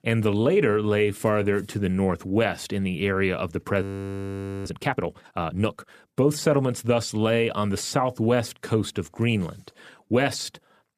and the later lay farther to the northwest in the area of the present capital, uh, Nook. Both settlements thus lay on the southwest coast of Greenland, west